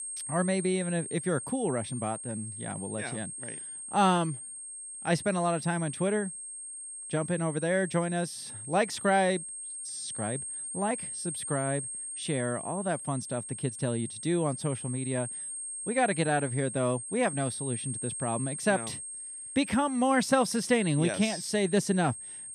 or maybe even if, if you're a cool Russian bot, then yeah, we'll let yeah, you in. Right. Um, I spend a lot of time on Twitter. Jump in over there, join us. Like, subscribe, subscribe. Like, subscribe, share all that fun stuff the kids tell you to do on social media. We got to get out of here though. We have no solution to this problem except no. become more self-sustaining. Yes. We can't say this enough.